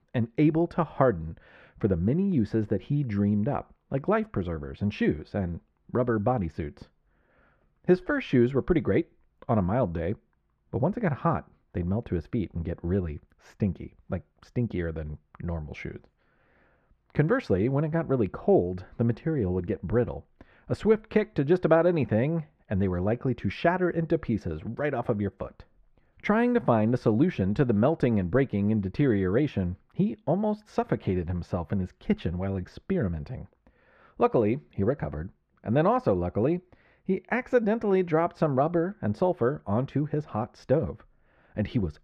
and able to harden for the many uses that he dreamed up, like life preservers and shoes and rubber bodysuits. His first shoes were pretty great on a mild day, but once it got hot, they'd melt to his feet and get really stinky, like stinkier than normal shoes. Conversely, when it got really cold, the material would get brittle. A swift kick to just about anything, and they were likely to shatter into pieces right off of your foot. Trying to find a solution to the melting and breaking and deterioration, he almost suffocated himself in his kitchen while experimenting. Luckily, he recovered. And then, also luckily, he accidentally dropped some rubber and sulfur onto his hot stove. And he was